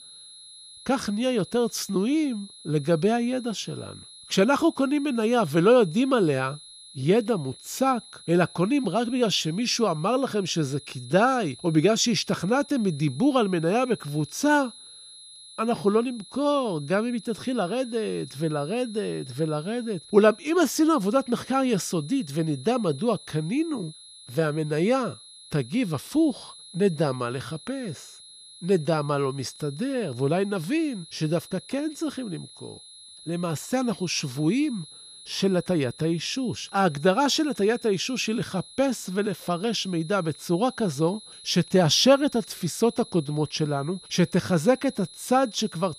כך נהיה יותר צנועים לגבי הידע שלנו. כשאנחנו קונים מניה ולא יודעים עליה, ידע מוצק, אלא קונים רק בגלל שמישהו אמר לכם שזה כדאי, או בגלל שהשתכנעתם מדיבור על מניה בקבוצה. אנחנו לא נמכור, גם אם היא תתחיל לרדת ולרדת ולרדת. אולם אם עשינו עבודת מחקר יסודית ונדע מדוע קנינו והמניה תגיב הפוך, נדע מה לחפש. נדע מה לא מסתדר, ואולי נבין שדווקא כן צריכים למכור. למעשה אנחנו שבויים. של הטיית האישוש. ההגדרה של הטיית האישוש היא לחפש ולפרש מידע בצורה כזו שתאשר את התפיסות הקודמות שלנו, שתחזק את הצד שכבר